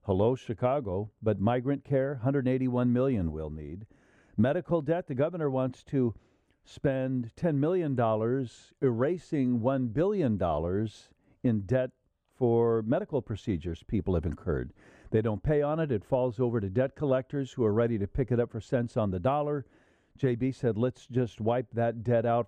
hello chicago but migrant care $181 million will need medical debt the governor wants to spend $10 million erasing $1 billion in debt for medical procedures people have incurred they don't pay on it it falls over to debt collectors who are ready to pick it up for cents on the dollar JB said, let's just wipe that debt out